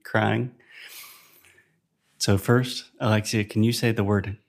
crying. So first, Alexia, can you say the word